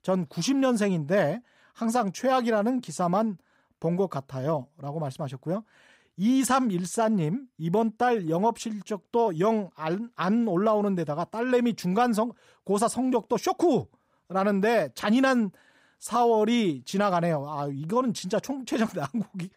전 90년생인데 항상 최악이라는 기사만 본것 같아요. 라고 말씀하셨고요. 2314님 이번 달 영업 실적도 영안 올라오는데다가 딸내미 중간성 고사 성적도 쇼크! 라는데 잔인한 4월이 지나가네요. 아 이거는 진짜 총체적